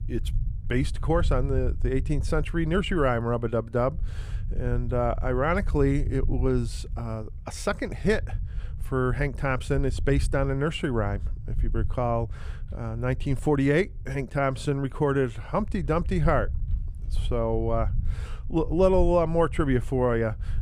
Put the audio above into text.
it's based of course on the, the 18th century nursery rhyme rub-a-dub-dub and uh, ironically it was uh, a second hit for hank thompson it's based on a nursery rhyme if you recall uh, 1948 hank thompson recorded humpty dumpty heart so uh, L- little uh, more trivia for you,